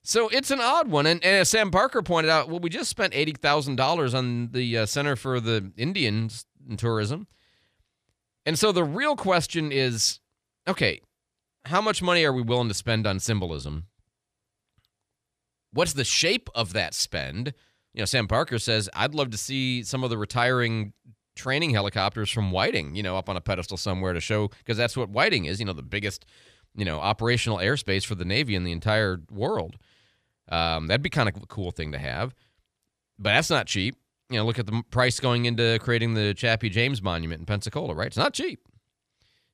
so it's an odd one. And, and as Sam Parker pointed out, well, we just spent eighty thousand dollars on the uh, Center for the Indians in Tourism, and so the real question is, okay, how much money are we willing to spend on symbolism? What's the shape of that spend? You know, Sam Parker says I'd love to see some of the retiring. Training helicopters from Whiting, you know, up on a pedestal somewhere to show, because that's what Whiting is, you know, the biggest, you know, operational airspace for the Navy in the entire world. um That'd be kind of a cool thing to have, but that's not cheap. You know, look at the price going into creating the Chappie James Monument in Pensacola, right? It's not cheap,